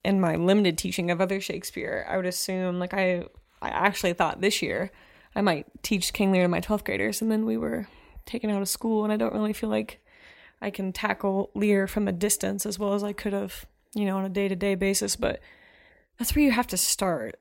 in my limited teaching of other Shakespeare, I would assume like I I actually thought this year I might teach King Lear to my twelfth graders and then we were Taken out of school, and I don't really feel like I can tackle Lear from a distance as well as I could have you know on a day to day basis, but that's where you have to start,